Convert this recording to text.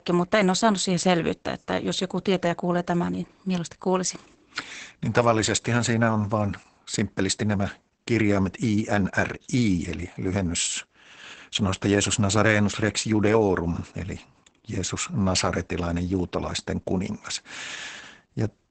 mutta en ole saanut siihen selvyyttä, että jos joku tietäjä kuulee tämän, niin mieluusti kuulisi. Niin tavallisestihan siinä on vain simppelisti nämä kirjaimet INRI, eli lyhennys sanoista Jeesus Nazarenus Rex Judeorum, eli Jeesus Nazaretilainen juutalaisten kuningas. Ja